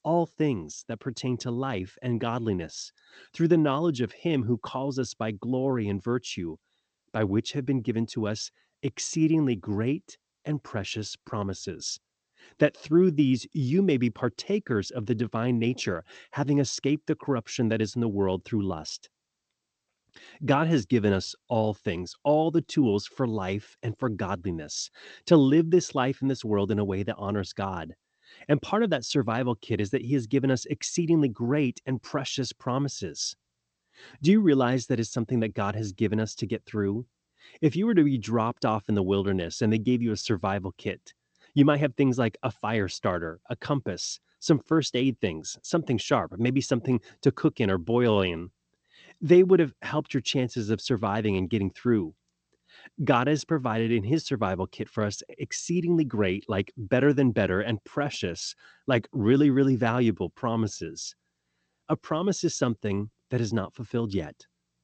all things that pertain to life and godliness, through the knowledge of Him who calls us by glory and virtue, by which have been given to us exceedingly great and precious promises, that through these you may be partakers of the divine nature, having escaped the corruption that is in the world through lust. God has given us all things, all the tools for life and for godliness, to live this life in this world in a way that honors God. And part of that survival kit is that He has given us exceedingly great and precious promises. Do you realize that is something that God has given us to get through? If you were to be dropped off in the wilderness and they gave you a survival kit, you might have things like a fire starter, a compass, some first aid things, something sharp, maybe something to cook in or boil in they would have helped your chances of surviving and getting through god has provided in his survival kit for us exceedingly great like better than better and precious like really really valuable promises a promise is something that is not fulfilled yet